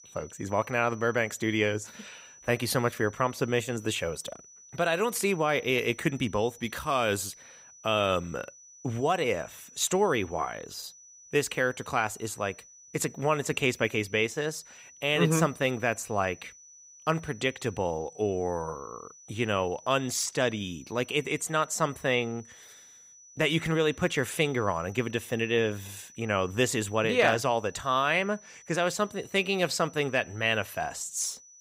folks. He's walking out of the Burbank studios. Thank you so much for your prompt submissions. The show's done. But I don't see why it, it couldn't be both. Because um, what if story wise, this character class is like it's a, one. It's a case by case basis, and mm-hmm. it's something that's like unpredictable or you know unstudied. Like it, it's not something that you can really put your finger on and give a definitive. You know, this is what it yeah. does all the time. Because I was something thinking of something that manifests.